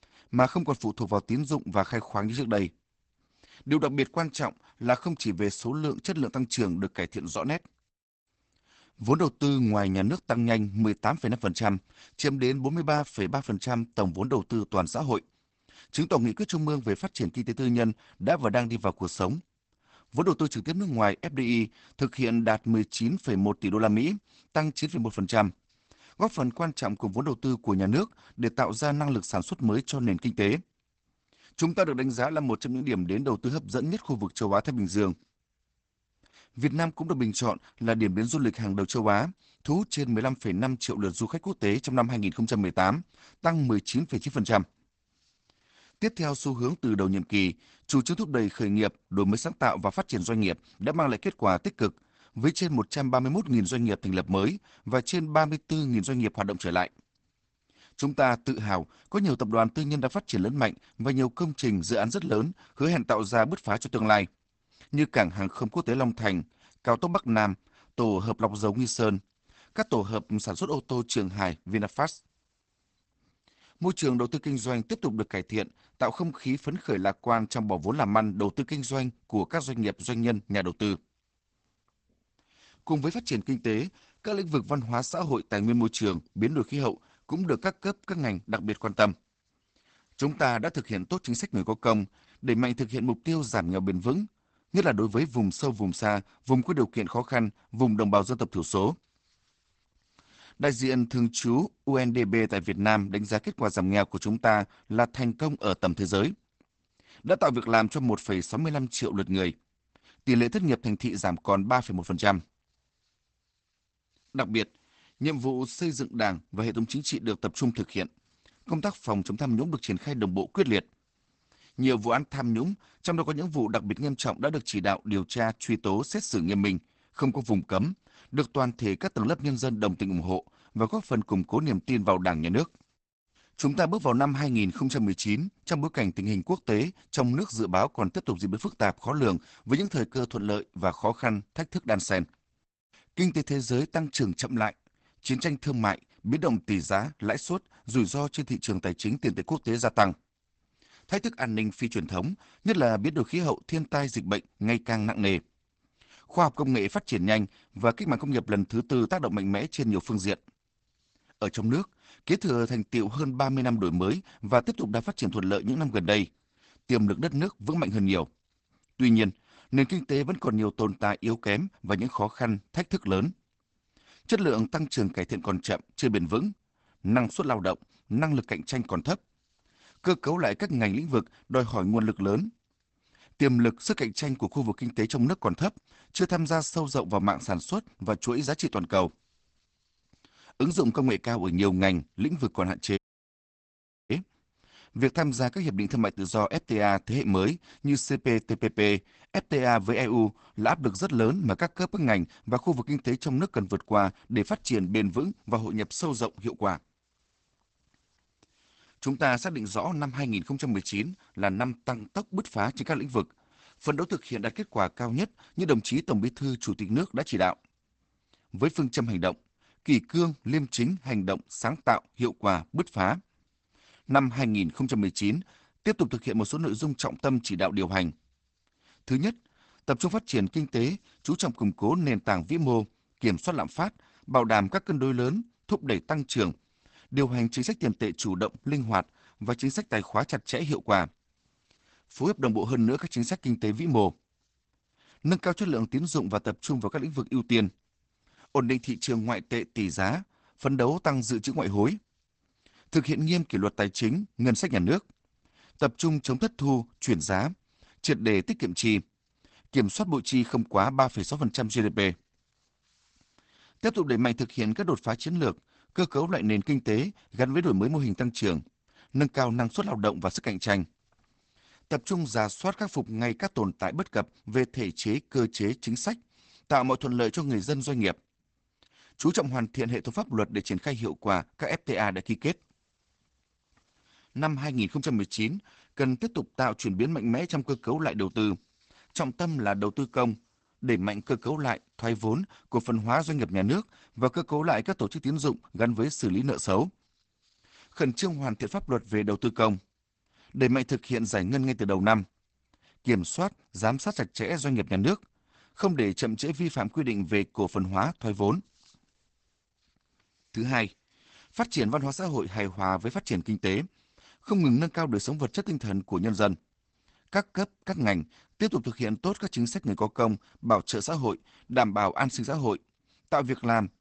mà không còn phụ thuộc vào tín dụng và khai khoáng như trước đây. Điều đặc biệt quan trọng là không chỉ về số lượng chất lượng tăng trưởng được cải thiện rõ nét. Vốn đầu tư ngoài nhà nước tăng nhanh 18,5%, chiếm đến 43,3% tổng vốn đầu tư toàn xã hội. Chứng tỏ nghị quyết trung ương về phát triển kinh tế tư nhân đã và đang đi vào cuộc sống. Vốn đầu tư trực tiếp nước ngoài FDI thực hiện đạt 19,1 tỷ đô la Mỹ, tăng 9,1% góp phần quan trọng của vốn đầu tư của nhà nước để tạo ra năng lực sản xuất mới cho nền kinh tế. Chúng ta được đánh giá là một trong những điểm đến đầu tư hấp dẫn nhất khu vực châu Á Thái Bình Dương. Việt Nam cũng được bình chọn là điểm đến du lịch hàng đầu châu Á, thu hút trên 15,5 triệu lượt du khách quốc tế trong năm 2018, tăng 19,9%. Tiếp theo xu hướng từ đầu nhiệm kỳ, chủ trương thúc đẩy khởi nghiệp, đổi mới sáng tạo và phát triển doanh nghiệp đã mang lại kết quả tích cực với trên 131.000 doanh nghiệp thành lập mới và trên 34.000 doanh nghiệp hoạt động trở lại. Chúng ta tự hào có nhiều tập đoàn tư nhân đã phát triển lớn mạnh và nhiều công trình dự án rất lớn hứa hẹn tạo ra bước phá cho tương lai, như cảng hàng không quốc tế Long Thành, cao tốc Bắc Nam, tổ hợp lọc dầu Nghi Sơn, các tổ hợp sản xuất ô tô Trường Hải, Vinafast. Môi trường đầu tư kinh doanh tiếp tục được cải thiện, tạo không khí phấn khởi lạc quan trong bỏ vốn làm ăn đầu tư kinh doanh của các doanh nghiệp doanh nhân nhà đầu tư cùng với phát triển kinh tế, các lĩnh vực văn hóa, xã hội, tài nguyên môi trường, biến đổi khí hậu cũng được các cấp các ngành đặc biệt quan tâm. Chúng ta đã thực hiện tốt chính sách người có công, đẩy mạnh thực hiện mục tiêu giảm nghèo bền vững, nhất là đối với vùng sâu, vùng xa, vùng có điều kiện khó khăn, vùng đồng bào dân tộc thiểu số. Đại diện thường trú UNDP tại Việt Nam đánh giá kết quả giảm nghèo của chúng ta là thành công ở tầm thế giới, đã tạo việc làm cho 1,65 triệu lượt người, tỷ lệ thất nghiệp thành thị giảm còn 3,1% đặc biệt, nhiệm vụ xây dựng Đảng và hệ thống chính trị được tập trung thực hiện. Công tác phòng chống tham nhũng được triển khai đồng bộ quyết liệt. Nhiều vụ án tham nhũng, trong đó có những vụ đặc biệt nghiêm trọng đã được chỉ đạo điều tra, truy tố, xét xử nghiêm minh, không có vùng cấm, được toàn thể các tầng lớp nhân dân đồng tình ủng hộ và góp phần củng cố niềm tin vào Đảng nhà nước. Chúng ta bước vào năm 2019 trong bối cảnh tình hình quốc tế, trong nước dự báo còn tiếp tục diễn biến phức tạp, khó lường với những thời cơ thuận lợi và khó khăn, thách thức đan xen kinh tế thế giới tăng trưởng chậm lại, chiến tranh thương mại, biến động tỷ giá, lãi suất, rủi ro trên thị trường tài chính tiền tệ quốc tế gia tăng. Thách thức an ninh phi truyền thống, nhất là biến đổi khí hậu, thiên tai dịch bệnh ngày càng nặng nề. Khoa học công nghệ phát triển nhanh và cách mạng công nghiệp lần thứ tư tác động mạnh mẽ trên nhiều phương diện. Ở trong nước, kế thừa thành tựu hơn 30 năm đổi mới và tiếp tục đã phát triển thuận lợi những năm gần đây, tiềm lực đất nước vững mạnh hơn nhiều. Tuy nhiên, nền kinh tế vẫn còn nhiều tồn tại yếu kém và những khó khăn thách thức lớn chất lượng tăng trưởng cải thiện còn chậm chưa bền vững năng suất lao động năng lực cạnh tranh còn thấp cơ cấu lại các ngành lĩnh vực đòi hỏi nguồn lực lớn tiềm lực sức cạnh tranh của khu vực kinh tế trong nước còn thấp chưa tham gia sâu rộng vào mạng sản xuất và chuỗi giá trị toàn cầu ứng dụng công nghệ cao ở nhiều ngành lĩnh vực còn hạn chế việc tham gia các hiệp định thương mại tự do FTA thế hệ mới như CPTPP, FTA với EU là áp lực rất lớn mà các cấp các ngành và khu vực kinh tế trong nước cần vượt qua để phát triển bền vững và hội nhập sâu rộng hiệu quả. Chúng ta xác định rõ năm 2019 là năm tăng tốc bứt phá trên các lĩnh vực, phần đấu thực hiện đạt kết quả cao nhất như đồng chí Tổng Bí thư Chủ tịch nước đã chỉ đạo. Với phương châm hành động, kỳ cương, liêm chính, hành động, sáng tạo, hiệu quả, bứt phá. Năm 2019, tiếp tục thực hiện một số nội dung trọng tâm chỉ đạo điều hành. Thứ nhất, tập trung phát triển kinh tế, chú trọng củng cố nền tảng vĩ mô, kiểm soát lạm phát, bảo đảm các cân đối lớn, thúc đẩy tăng trưởng, điều hành chính sách tiền tệ chủ động linh hoạt và chính sách tài khóa chặt chẽ hiệu quả. Phối hợp đồng bộ hơn nữa các chính sách kinh tế vĩ mô. Nâng cao chất lượng tín dụng và tập trung vào các lĩnh vực ưu tiên. Ổn định thị trường ngoại tệ tỷ giá, phấn đấu tăng dự trữ ngoại hối thực hiện nghiêm kỷ luật tài chính, ngân sách nhà nước, tập trung chống thất thu, chuyển giá, triệt đề tiết kiệm chi, kiểm soát bộ chi không quá 3,6% GDP. Tiếp tục đẩy mạnh thực hiện các đột phá chiến lược, cơ cấu lại nền kinh tế gắn với đổi mới mô hình tăng trưởng, nâng cao năng suất lao động và sức cạnh tranh. Tập trung giả soát khắc phục ngay các tồn tại bất cập về thể chế, cơ chế, chính sách, tạo mọi thuận lợi cho người dân doanh nghiệp. Chú trọng hoàn thiện hệ thống pháp luật để triển khai hiệu quả các FTA đã ký kết năm 2019 cần tiếp tục tạo chuyển biến mạnh mẽ trong cơ cấu lại đầu tư, trọng tâm là đầu tư công, đẩy mạnh cơ cấu lại thoái vốn của phần hóa doanh nghiệp nhà nước và cơ cấu lại các tổ chức tín dụng gắn với xử lý nợ xấu. Khẩn trương hoàn thiện pháp luật về đầu tư công, đẩy mạnh thực hiện giải ngân ngay từ đầu năm, kiểm soát, giám sát chặt chẽ doanh nghiệp nhà nước, không để chậm trễ vi phạm quy định về cổ phần hóa thoái vốn. Thứ hai, phát triển văn hóa xã hội hài hòa với phát triển kinh tế không ngừng nâng cao đời sống vật chất tinh thần của nhân dân. Các cấp các ngành tiếp tục thực hiện tốt các chính sách người có công, bảo trợ xã hội, đảm bảo an sinh xã hội, tạo việc làm,